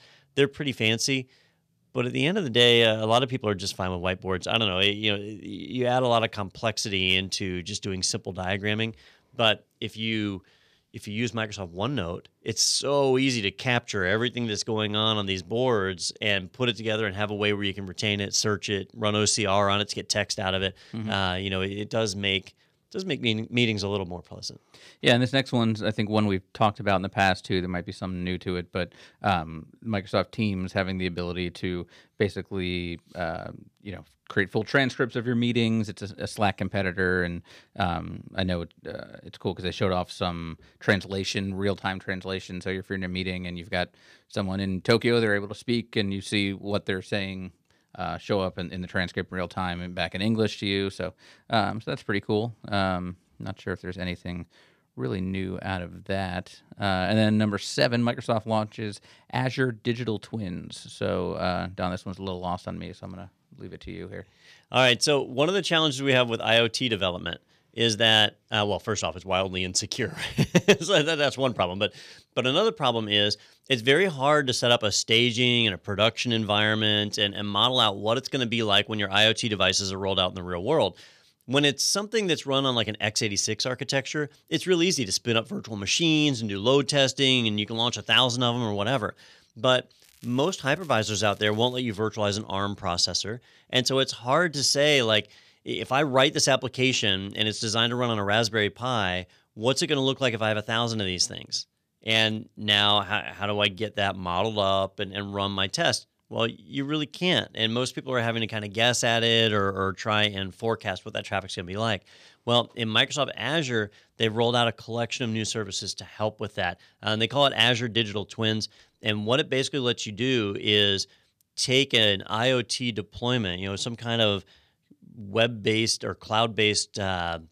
they're pretty fancy but at the end of the day, uh, a lot of people are just fine with whiteboards. I don't know. It, you know, it, you add a lot of complexity into just doing simple diagramming. But if you if you use Microsoft OneNote, it's so easy to capture everything that's going on on these boards and put it together and have a way where you can retain it, search it, run OCR on it to get text out of it. Mm-hmm. Uh, you know, it, it does make. Does make meetings a little more pleasant. Yeah, and this next one's I think one we've talked about in the past too. There might be something new to it, but um, Microsoft Teams having the ability to basically, uh, you know, create full transcripts of your meetings. It's a, a Slack competitor, and um, I know it, uh, it's cool because they showed off some translation, real-time translation. So if you're in a meeting and you've got someone in Tokyo. They're able to speak and you see what they're saying. Uh, show up in, in the transcript in real time and back in English to you, so um, so that's pretty cool. Um, not sure if there's anything really new out of that. Uh, and then number seven, Microsoft launches Azure Digital Twins. So uh, Don, this one's a little lost on me, so I'm gonna leave it to you here. All right. So one of the challenges we have with IoT development. Is that uh, well? First off, it's wildly insecure. Right? so that's one problem. But but another problem is it's very hard to set up a staging and a production environment and, and model out what it's going to be like when your IoT devices are rolled out in the real world. When it's something that's run on like an x86 architecture, it's real easy to spin up virtual machines and do load testing, and you can launch a thousand of them or whatever. But most hypervisors out there won't let you virtualize an ARM processor, and so it's hard to say like if I write this application and it's designed to run on a Raspberry Pi, what's it going to look like if I have a thousand of these things? And now how, how do I get that modeled up and, and run my test? Well, you really can't and most people are having to kind of guess at it or, or try and forecast what that traffic's going to be like. Well in Microsoft Azure they've rolled out a collection of new services to help with that uh, and they call it Azure Digital Twins and what it basically lets you do is take an IOT deployment, you know some kind of web-based or cloud-based uh,